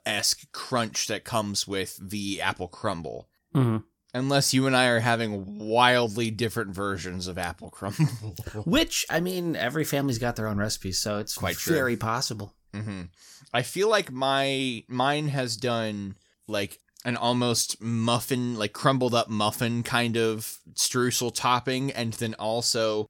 crunch that comes with the apple crumble. mm mm-hmm. Mhm. Unless you and I are having wildly different versions of apple crumb. which I mean, every family's got their own recipes, so it's Quite very true. possible. Mm-hmm. I feel like my mine has done like an almost muffin, like crumbled up muffin kind of streusel topping, and then also